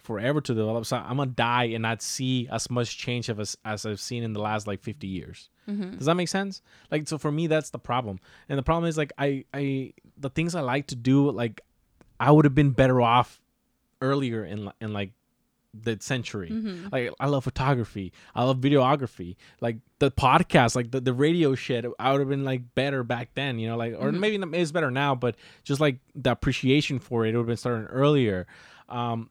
forever to develop. So I'm going to die and not see as much change of as, as I've seen in the last like 50 years. Mm-hmm. Does that make sense? Like, so for me, that's the problem. And the problem is like, I, I the things I like to do, like I would have been better off earlier in, in like, the century mm-hmm. like i love photography i love videography like the podcast like the, the radio shit i would have been like better back then you know like or mm-hmm. maybe it's better now but just like the appreciation for it it would have been starting earlier um